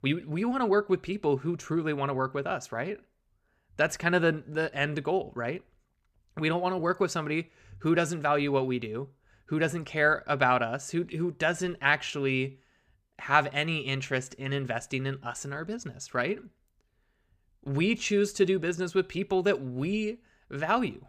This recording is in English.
we, we want to work with people who truly want to work with us, right? That's kind of the the end goal, right? We don't want to work with somebody who doesn't value what we do, who doesn't care about us, who who doesn't actually have any interest in investing in us and our business, right? We choose to do business with people that we value,